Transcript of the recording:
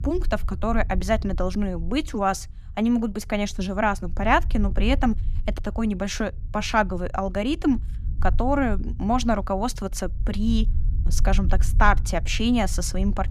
пунктов, которые обязательно должны быть у вас. Они могут быть, конечно же, в разном порядке, но при этом это такой небольшой пошаговый алгоритм, который можно руководствоваться при, скажем так, старте общения со своим